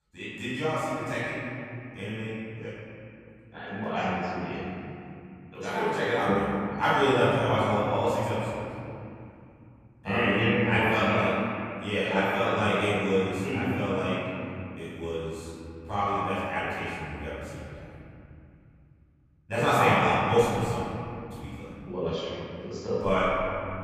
did, did y'all see the tekken anime yet i haven't, watched I haven't seen it yet so gotta check it out man I really liked it I watched all, all six episodes and all right, I felt like yeah Watch I felt like it story. was I felt like it was probably the best adaptation we've ever seen for Tekken that's no, not saying I, a lot most of them suck to be clear well that's true But still but